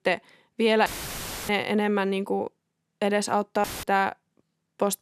vielä ennest, en, enemmän niin edes auttaa sitä